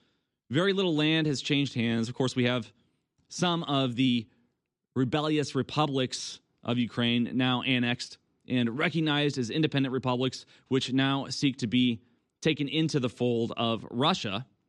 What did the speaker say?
very little land has changed hands. Of course, we have some of the rebellious republics of Ukraine now annexed and recognized as independent republics, which now seek to be taken into the fold of Russia